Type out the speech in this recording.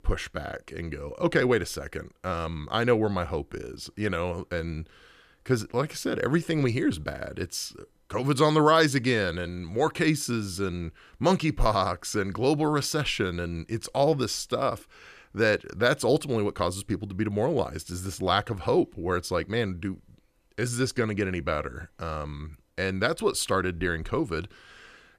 push back and go okay wait a second um i know where my hope is you know and cuz like i said everything we hear is bad it's covid's on the rise again and more cases and monkeypox and global recession and it's all this stuff that that's ultimately what causes people to be demoralized is this lack of hope where it's like man do is this going to get any better? Um, and that's what started during COVID,